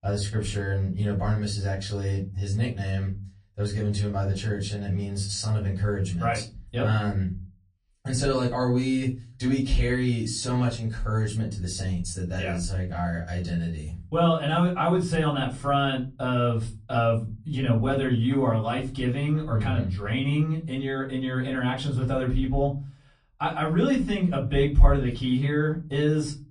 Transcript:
uh, the scripture and you know barnabas is actually his nickname that was given to him by the church and it means son of encouragement right. yeah um and so like, are we, do we carry so much encouragement to the saints that that yeah. is like our identity? Well, and I, w- I would say on that front of, of, you know, whether you are life giving or mm-hmm. kind of draining in your, in your interactions with other people, I, I really think a big part of the key here is,